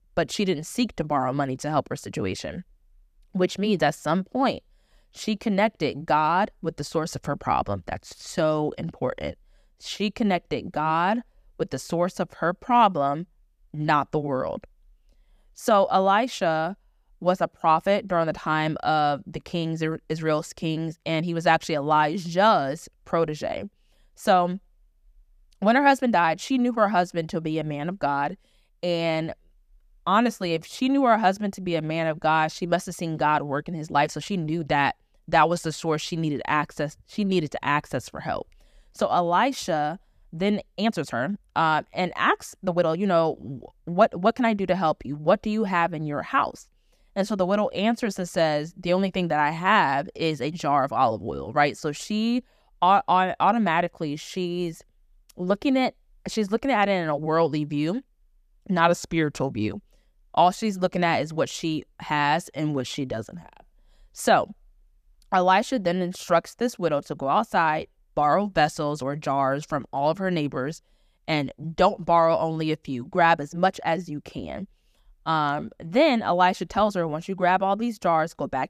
but she didn't seek to borrow money to help her situation which means at some point she connected god with the source of her problem that's so important she connected god with the source of her problem not the world so elisha was a prophet during the time of the kings israel's kings and he was actually elijah's protege so when her husband died she knew her husband to be a man of god and honestly if she knew her husband to be a man of god she must have seen god work in his life so she knew that that was the source she needed access she needed to access for help so elisha then answers her uh, and asks the widow you know what what can i do to help you what do you have in your house and so the widow answers and says the only thing that i have is a jar of olive oil right so she automatically she's looking at she's looking at it in a worldly view not a spiritual view. All she's looking at is what she has and what she doesn't have. So Elisha then instructs this widow to go outside, borrow vessels or jars from all of her neighbors, and don't borrow only a few. Grab as much as you can. Um, then Elisha tells her, once you grab all these jars, go back